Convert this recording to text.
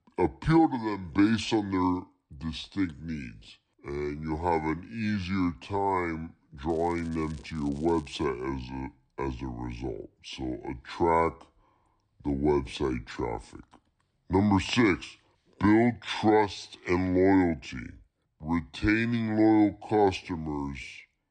appeal to them based on their distinct needs and you'll have an easier time drawing them to your website as a, as a result so attract the website traffic number 6 build trust and loyalty retaining loyal customers